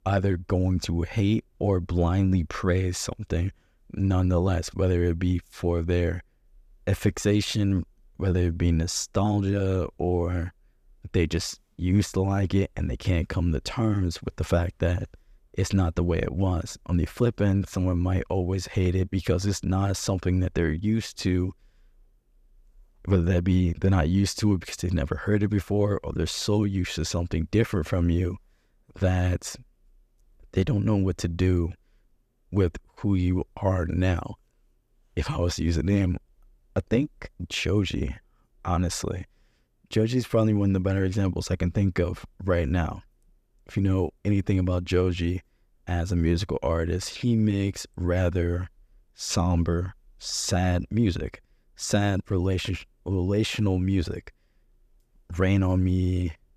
either going to hate or blindly praise something, nonetheless, whether it be for their affixation, whether it be nostalgia, or they just, Used to like it and they can't come to terms with the fact that it's not the way it was. On the flipping, someone might always hate it because it's not something that they're used to. Whether that be they're not used to it because they've never heard it before or they're so used to something different from you that they don't know what to do with who you are now. If I was to use a name, I think Choji, honestly. Joji's probably one of the better examples I can think of right now. If you know anything about Joji as a musical artist, he makes rather somber, sad music. Sad relation- relational music. Rain on Me,